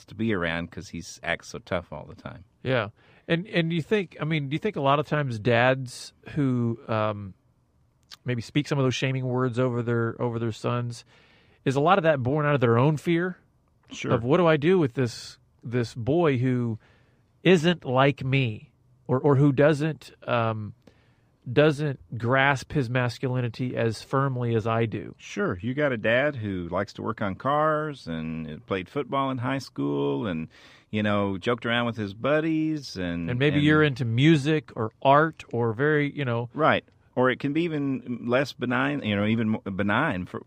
to be around because he's acts so tough all the time. Yeah, and and do you think I mean, do you think a lot of times dads who um Maybe speak some of those shaming words over their over their sons. Is a lot of that born out of their own fear? Sure, of what do I do with this this boy who isn't like me or or who doesn't um, doesn't grasp his masculinity as firmly as I do? Sure. you got a dad who likes to work on cars and played football in high school and you know, joked around with his buddies and and maybe and, you're into music or art or very, you know, right or it can be even less benign you know even more benign for